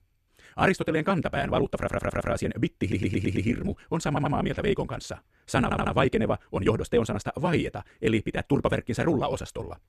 Aristoteleen kantapään valuuttafraasien bittihirmu on samaa mieltä Veikon kanssa. Sana vaikeneva on johdos teon sanasta vaijeta, eli pitää turpaverkkinsä rullaosastolla.